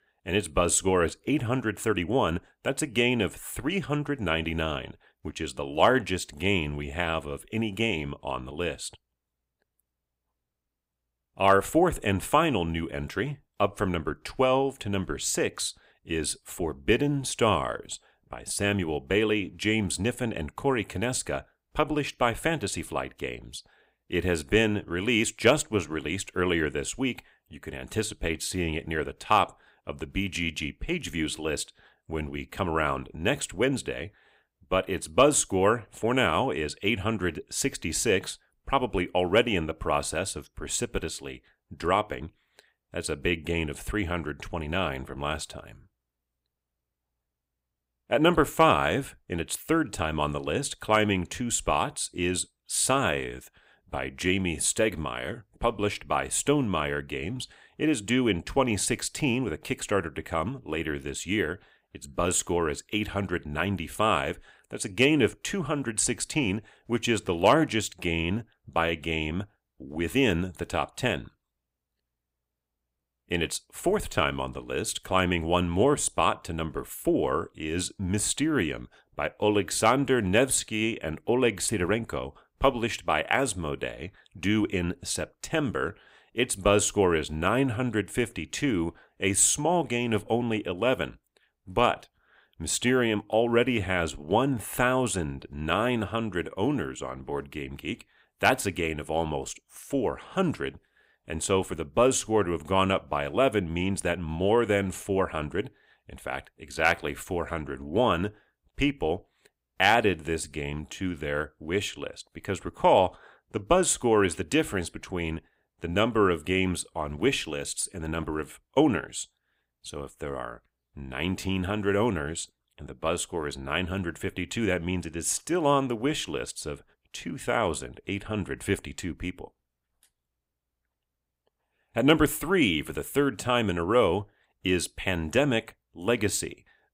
and its buzz score is eight hundred thirty one That's a gain of three hundred ninety nine which is the largest gain we have of any game on the list. Our fourth and final new entry, up from number twelve to number six, is Forbidden Stars by Samuel Bailey, James Niffen, and Corey Kaneska, published by Fantasy Flight Games. It has been released, just was released earlier this week. You can anticipate seeing it near the top of the BGG page views list when we come around next Wednesday. But its buzz score for now is 866, probably already in the process of precipitously dropping. That's a big gain of 329 from last time. At number 5, in its third time on the list, climbing two spots is Scythe. By Jamie Stegmeier, published by Stonemeier Games. It is due in 2016 with a Kickstarter to come later this year. Its buzz score is 895. That's a gain of 216, which is the largest gain by a game within the top 10. In its fourth time on the list, climbing one more spot to number four, is Mysterium by Oleksandr Nevsky and Oleg Sidorenko published by Asmodee due in September, its buzz score is 952, a small gain of only 11. But Mysterium already has 1,900 owners on board BoardGameGeek. That's a gain of almost 400. And so for the buzz score to have gone up by 11 means that more than 400, in fact, exactly 401 people Added this game to their wish list. Because recall, the buzz score is the difference between the number of games on wish lists and the number of owners. So if there are 1900 owners and the buzz score is 952, that means it is still on the wish lists of 2,852 people. At number three, for the third time in a row, is Pandemic Legacy.